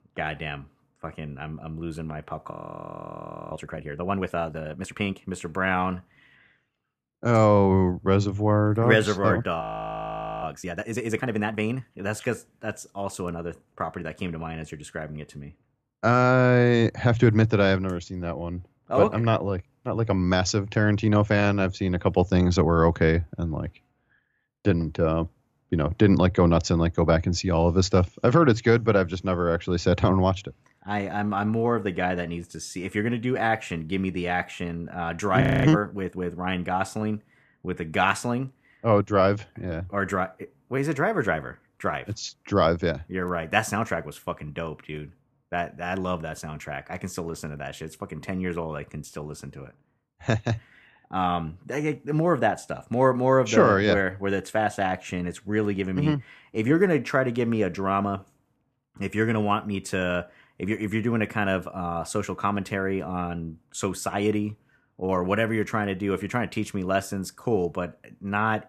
goddamn, fucking, I'm I'm losing my pop culture cred here. The one with uh, the Mr. Pink, Mr. Brown. Oh, Reservoir Dogs. Reservoir though. Dogs. Yeah, that is it. Is it kind of in that vein? That's because that's also another property that came to mind as you're describing it to me. I have to admit that I have never seen that one. Oh, but okay. I'm not like not like a massive Tarantino fan. I've seen a couple things that were okay and like didn't. Uh, you know, didn't like go nuts and like go back and see all of this stuff. I've heard it's good, but I've just never actually sat down and watched it. I, I'm I'm more of the guy that needs to see. If you're gonna do action, give me the action. Uh, driver mm-hmm. with with Ryan Gosling, with a Gosling. Oh, Drive. Yeah. Or drive. Wait, is a driver. Driver. Drive. It's Drive. Yeah. You're right. That soundtrack was fucking dope, dude. That, that I love that soundtrack. I can still listen to that shit. It's fucking ten years old. I can still listen to it. um more of that stuff more more of sure, the yeah. where where it's fast action it's really giving me mm-hmm. if you're going to try to give me a drama if you're going to want me to if you're if you're doing a kind of uh, social commentary on society or whatever you're trying to do if you're trying to teach me lessons cool but not